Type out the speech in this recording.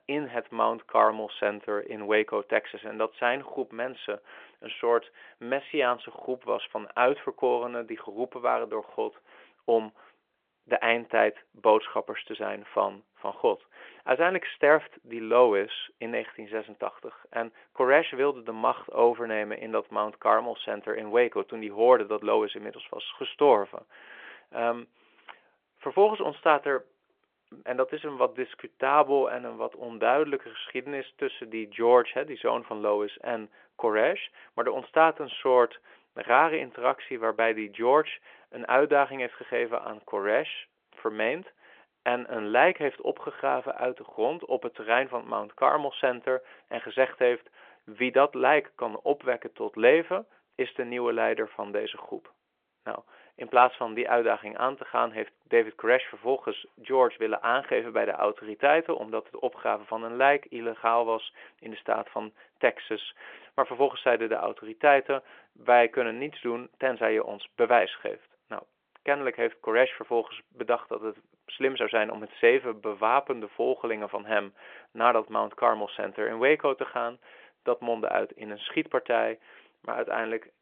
in het Mount Carmel Center in Waco, Texas. En dat zijn groep mensen een soort messiaanse groep was van uitverkorenen die geroepen waren door God om de eindtijd boodschappers te zijn van, van God. Uiteindelijk sterft die Lois in 1986 en Koresh wilde de macht overnemen in dat Mount Carmel Center in Waco, toen hij hoorde dat Lois inmiddels was gestorven. Um, vervolgens ontstaat er, en dat is een wat discutabel en een wat onduidelijke geschiedenis, tussen die George, hè, die zoon van Lois, en Koresh, maar er ontstaat een soort rare interactie waarbij die George een uitdaging heeft gegeven aan Koresh, vermeend, en een lijk heeft opgegraven uit de grond op het terrein van Mount Carmel Center en gezegd heeft: wie dat lijk kan opwekken tot leven, is de nieuwe leider van deze groep. Nou, in plaats van die uitdaging aan te gaan, heeft David Crash vervolgens George willen aangeven bij de autoriteiten, omdat het opgraven van een lijk illegaal was in de staat van Texas. Maar vervolgens zeiden de autoriteiten: Wij kunnen niets doen tenzij je ons bewijs geeft. Nou, Kennelijk heeft Koresh vervolgens bedacht dat het slim zou zijn om met zeven bewapende volgelingen van hem naar dat Mount Carmel Center in Waco te gaan. Dat mondde uit in een schietpartij, maar uiteindelijk